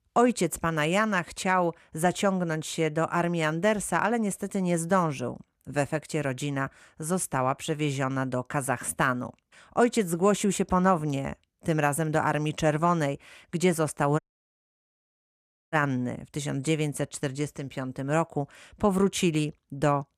Ojciec pana Jana chciał zaciągnąć się do armii Andersa, ale niestety nie zdążył. W efekcie rodzina została przewieziona do Kazachstanu. Ojciec zgłosił się ponownie. Tym razem do Armii Czerwonej, gdzie został ranny w 1945 roku. Powrócili do